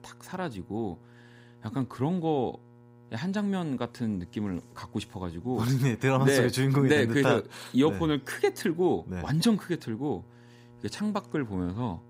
탁 사라지고 약간 그런 거한 장면 같은 느낌을 갖고 싶어가지고 드라마 네 드라마 속의 주인공이니까 네. 그래서 딱. 이어폰을 네. 크게 틀고 네. 완전 크게 틀고 창밖을 보면서